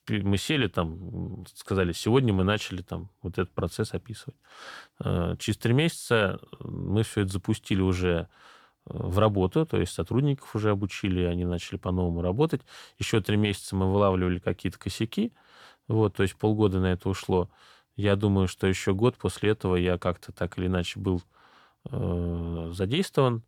мы сели там, сказали, сегодня мы начали там вот этот процесс описывать. Э, через три месяца мы все это запустили уже в работу, то есть сотрудников уже обучили, они начали по новому работать. Еще три месяца мы вылавливали какие-то косяки, вот, то есть полгода на это ушло. Я думаю, что еще год после этого я как-то так или иначе был задействован.